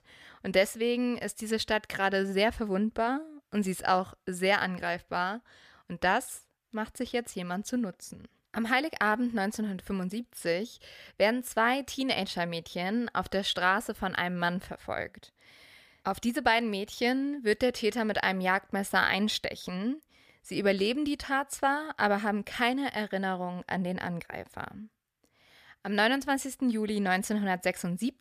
und deswegen ist diese Stadt gerade sehr verwundbar und sie ist auch sehr angreifbar und das macht sich jetzt jemand zu Nutzen. Am Heiligabend 1975 werden zwei Teenager-Mädchen auf der Straße von einem Mann verfolgt. Auf diese beiden Mädchen wird der Täter mit einem Jagdmesser einstechen. Sie überleben die Tat zwar, aber haben keine Erinnerung an den Angreifer. Am 29. Juli